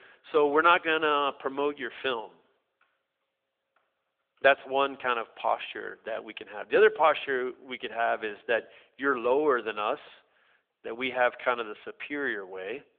so we're not going to promote your film that's one kind of posture that we can have. The other posture we could have is that you're lower than us, that we have kind of the superior way,